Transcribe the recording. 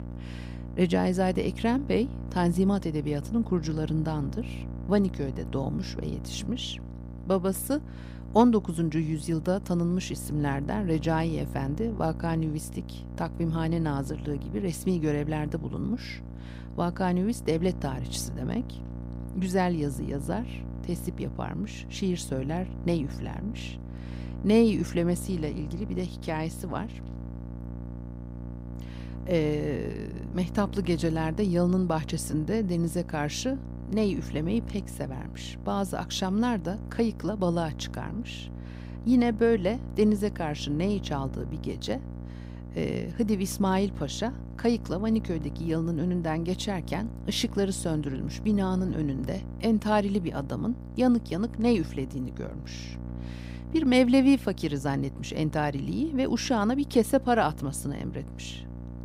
Recaizade Ekrem Bey tanzimat edebiyatının kurucularındandır. Vaniköy'de doğmuş ve yetişmiş. Babası 19. yüzyılda tanınmış isimlerden Recai Efendi, Vakanüvistik Takvimhane Nazırlığı gibi resmi görevlerde bulunmuş. Vakanüvist devlet tarihçisi demek. Güzel yazı yazar, tesip yaparmış, şiir söyler, ney üflermiş. Ney üflemesiyle ilgili bir de hikayesi var. E, mehtaplı gecelerde yalının bahçesinde denize karşı ney üflemeyi pek severmiş. Bazı akşamlar da kayıkla balığa çıkarmış. Yine böyle denize karşı neyi çaldığı bir gece e, Hıdiv İsmail Paşa kayıkla Vaniköy'deki yılının önünden geçerken ışıkları söndürülmüş binanın önünde entarili bir adamın yanık yanık ney üflediğini görmüş. Bir mevlevi fakiri zannetmiş entariliği ve uşağına bir kese para atmasını emretmiş.